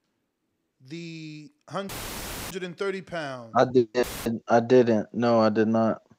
The hundred and thirty pounds. I didn't. I didn't. No, I did not.